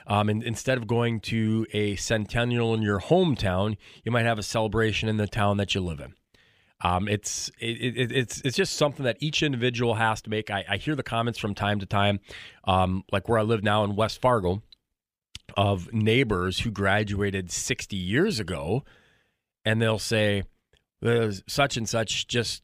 um, and instead of going to a centennial in your hometown, you might have a celebration in the town that you live in. Um, It's it, it, it's it's just something that each individual has to make. I, I hear the comments from time to time, um, like where I live now in West Fargo, of neighbors who graduated sixty years ago, and they'll say, There's "Such and such